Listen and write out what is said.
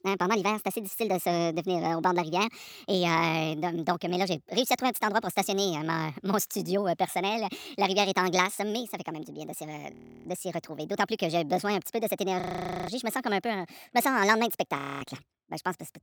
Pendant l'hiver, c'est assez difficile de, se, de venir au bord de la rivière. Et euh, donc, mais là, j'ai réussi à trouver un petit endroit pour stationner ma, mon studio personnel. La rivière est en glace, mais ça fait quand même du bien de s'y, de s'y retrouver. D'autant plus que j'ai besoin un petit peu de cette énergie. Je me sens comme un peu, un, je me sens un lendemain de spectacle. Ben, je pense que